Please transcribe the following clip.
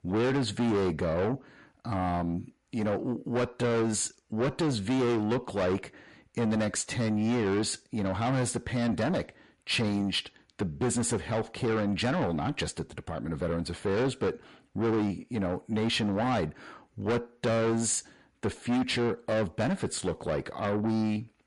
Where does VA go? Um, you know what does what does VA look like in the next 10 years? you know how has the pandemic changed? the business of healthcare in general not just at the department of veterans affairs but really you know nationwide what does the future of benefits look like are we